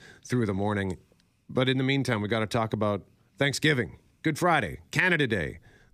through the morning. But in the meantime, we've got to talk about Thanksgiving, Good Friday, Canada Day.